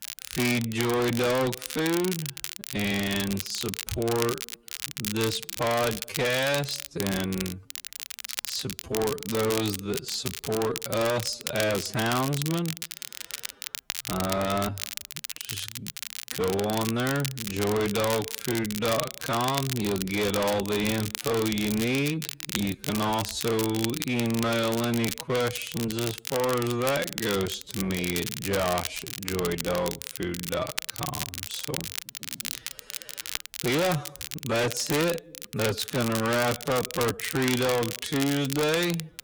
feed joy dog food and support this podcast and support those that support us as houndsmen uh, just go on there, joydogfood.com. You'll get all the info you need. You can also email any questions as far as that goes to me at josh at joydogfood.com. So, but yeah, that's it. That's going to wrap up our Tree Dog Tuesday.